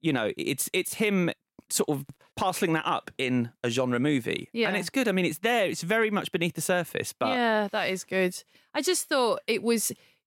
you know, it's it's him sort of parceling that up in a genre movie. Yeah, and it's good. I mean, it's there. It's very much beneath the surface, but yeah, that is good. I just thought it was,